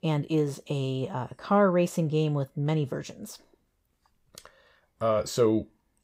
and is a uh, car racing game with many versions uh, so